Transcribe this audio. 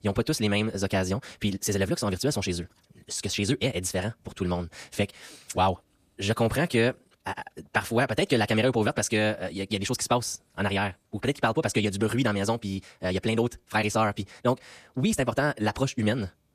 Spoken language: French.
Ils ont pas tous les mêmes occasions. Puis ces élèves-là qui sont en virtuel sont chez eux. Ce que chez eux est, est différent pour tout le monde. Fait que, wow! Je comprends que, parfois, peut-être que la caméra est pas ouverte parce que euh, il y a des choses qui se passent en arrière. Ou peut-être qu'ils ne parlent pas parce qu'il y a du bruit dans la maison, puis il euh, y a plein d'autres frères et sœurs. Pis. Donc, oui, c'est important l'approche humaine